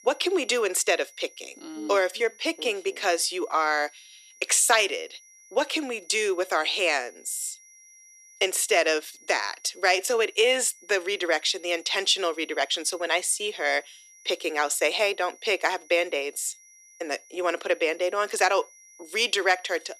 what can we do instead of picking mm-hmm. or if you're picking mm-hmm. because you are excited what can we do with our hands instead of that right So it is the redirection the intentional redirection so when I see her picking I'll say, hey don't pick I have band-Aids and that you want to put a band-aid on because I will redirect her to